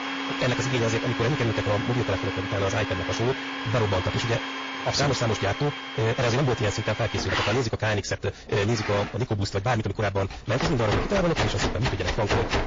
Ennek az igénye azért, amikor előkerültek a mobiltelefonok, meg utána az iPad meg hasonlók, berobbantak, és ugye számos-számos gyártó erre azért nem volt ilyen szinten felkészülve, tehát ha nézzük a KNX-et, nézzük a, a Nikobuszt, vagy bármit, ami korábban ment, az mind arra volt kitalálva, lokálisan szépen működjenek, frankon